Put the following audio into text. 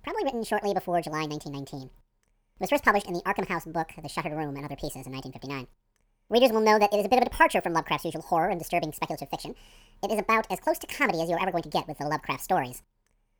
probably written shortly before July 1919. It was first published in the Arkham House book, The Shuttered Room and Other Pieces, in 1959. Readers will know that it is a bit of a departure from Lovecraft's usual horror and disturbing speculative fiction. It is about as close to comedy as you are ever going to get with the Lovecraft stories.